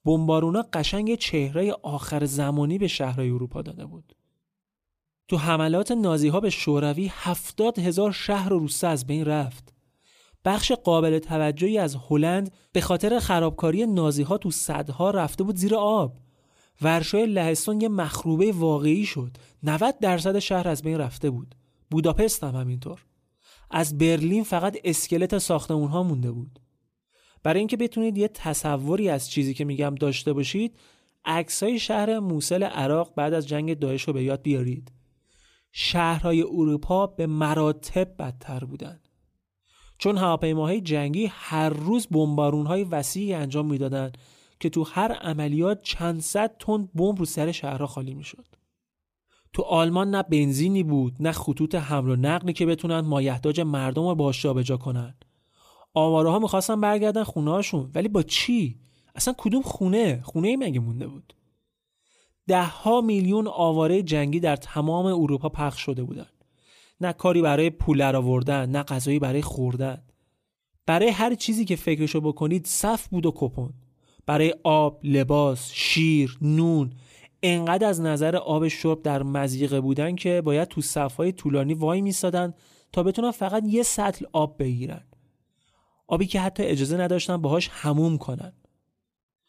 بمبارونا قشنگ چهره آخر زمانی به شهرهای اروپا داده بود تو حملات نازی ها به شوروی هفتاد هزار شهر و روسته از بین رفت بخش قابل توجهی از هلند به خاطر خرابکاری نازی ها تو صدها رفته بود زیر آب ورشای لهستان یه مخروبه واقعی شد 90 درصد شهر از بین رفته بود بوداپست هم همینطور از برلین فقط اسکلت ساختمون ها مونده بود. برای اینکه بتونید یه تصوری از چیزی که میگم داشته باشید، عکس شهر موسل عراق بعد از جنگ داعش رو به یاد بیارید. شهرهای اروپا به مراتب بدتر بودند. چون هواپیماهای جنگی هر روز بمبارون های وسیعی انجام میدادند که تو هر عملیات چندصد تن بمب رو سر شهرها خالی میشد. تو آلمان نه بنزینی بود نه خطوط حمل و نقلی که بتونن مایحتاج مردم رو باهاش جابجا کنن آواروها میخواستن برگردن خونهاشون ولی با چی اصلا کدوم خونه خونه ای مگه مونده بود دهها میلیون آواره جنگی در تمام اروپا پخش شده بودند نه کاری برای پول آوردن نه غذایی برای خوردن برای هر چیزی که فکرشو بکنید صف بود و کپون برای آب، لباس، شیر، نون انقدر از نظر آب شرب در مزیقه بودن که باید تو صفهای طولانی وای می سادن تا بتونن فقط یه سطل آب بگیرن آبی که حتی اجازه نداشتن باهاش هموم کنن